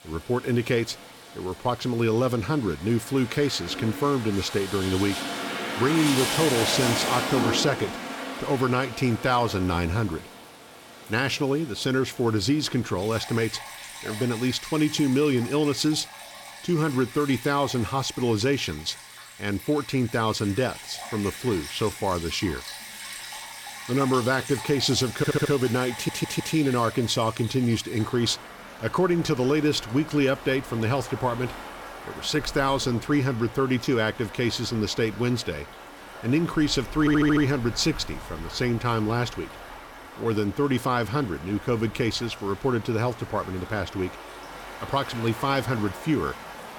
The report indicates there were approximately 1,100 new flu cases confirmed in the state during the week, bringing the total since October 2nd to over 19,900. Nationally, the Centers for Disease Control estimates. There have been at least 22 million illnesses, 230,000 hospitalizations, and 14,000 deaths from the flu so far this year. The number of active cases of COVID-19 in Arkansas continues to increase. According to the latest weekly update from the Health Department, there were 6,332 active cases in the state Wednesday, an increase of 360 from the same time last week. More than 3,500 new COVID cases were reported to the Health Department in the past week. Approximately 500 fewer